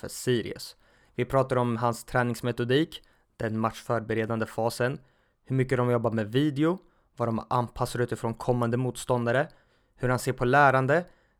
Sirius. Vi pratar om hans träningsmetodik, den matchförberedande fasen, hur mycket de jobbar med video, vad de anpassar utifrån kommande motståndare, hur han ser på lärande,